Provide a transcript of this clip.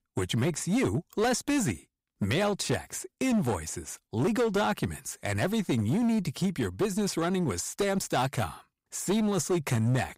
which makes you less busy. Mail checks, invoices, legal documents, and everything you need to keep your business running with Stamps.com seamlessly